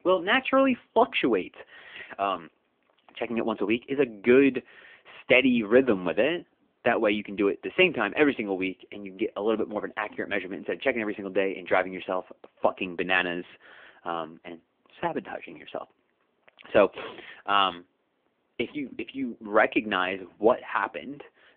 will naturally fluctuate. Um, checking it once a week is a good, steady rhythm with it. That way you can do it at the same time every single week and you can get a little bit more of an accurate measurement instead of checking every single day and driving yourself fucking bananas. Um, and... Sabotaging yourself. So, um, if you if you recognize what happened